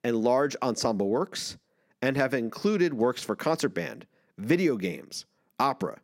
and large ensemble works, and have included works for concert band, video games, opera,